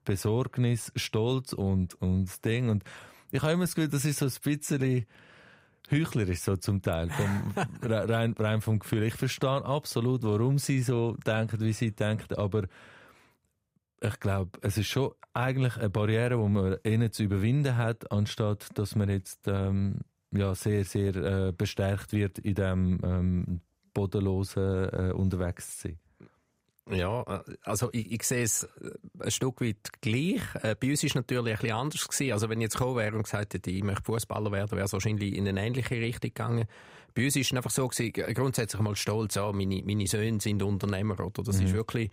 Besorgnis, Stolz und und Ding und ich habe immer das Gefühl, das ist so ein bisschen ist so zum Teil, vom, rein, rein vom Gefühl. Ich verstehe absolut, warum sie so denkt, wie sie denkt, aber ich glaube, es ist schon eigentlich eine Barriere, die man eh ihnen zu überwinden hat, anstatt dass man jetzt ähm, ja, sehr, sehr äh, bestärkt wird, in dem ähm, bodenlosen äh, Unterwegs zu sein. Ja, also ich, ich sehe es ein Stück weit gleich. Bei uns war natürlich etwas anders. Gewesen. Also, wenn ich jetzt kam und gesagt hätte, ich möchte Fußballer werden, wäre es wahrscheinlich in eine ähnliche Richtung gegangen. Bei uns war es einfach so, gewesen, grundsätzlich mal stolz, ja, meine, meine Söhne sind Unternehmer. Oder? Das mhm. ist wirklich.